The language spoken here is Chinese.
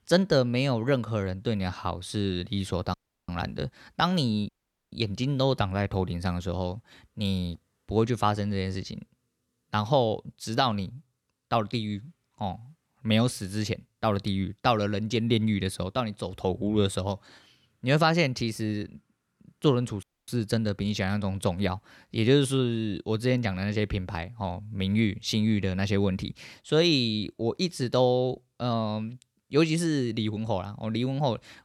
真的没有任何人对你的好是理所当然的。当你眼睛都挡在头顶上的时候，你不会去发生这件事情。然后，直到你到了地狱哦，没有死之前，到了地狱，到了人间炼狱的时候，到你走投无路的时候，你会发现其实。做人处事真的比你想象中重要，也就是我之前讲的那些品牌、哦、名誉、信誉的那些问题。所以我一直都，嗯、呃，尤其是离婚后啦，我离婚后